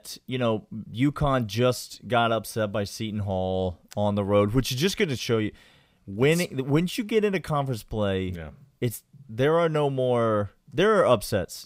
You know, UConn just got upset by Seton Hall on the road, which is just going to show you when once it, you get into conference play, yeah. it's there are no more there are upsets.